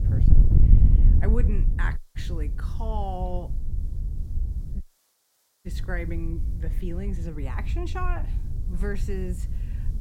person, I wouldn't actually call describing the feelings as a reaction shot. Versus,